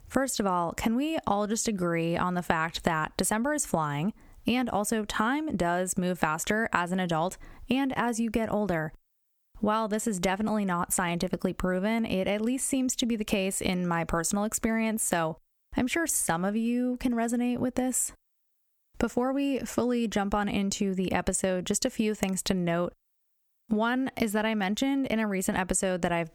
First of all, can we all just agree on the fact that December is flying and also time does move faster as an adult and as you get older? While this is definitely not scientifically proven, it at least seems to be the case in my personal experience, so I'm sure some of you can resonate with this. Before we fully jump on into the episode, just a few things to note. One is that I mentioned in a recent episode that I've